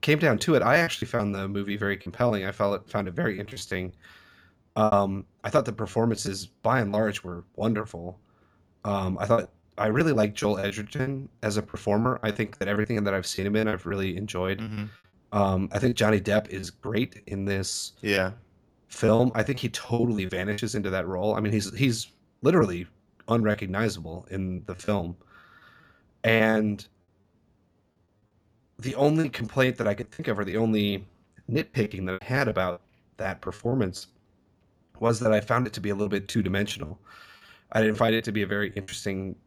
came down to it, I actually found the movie very compelling. I found it, found it very interesting. Um, I thought the performances, by and large, were wonderful. Um, I thought. I really like Joel Edgerton as a performer. I think that everything that I've seen him in, I've really enjoyed. Mm-hmm. Um, I think Johnny Depp is great in this yeah. film. I think he totally vanishes into that role. I mean, he's he's literally unrecognizable in the film. And the only complaint that I could think of, or the only nitpicking that I had about that performance, was that I found it to be a little bit two dimensional. I didn't find it to be a very interesting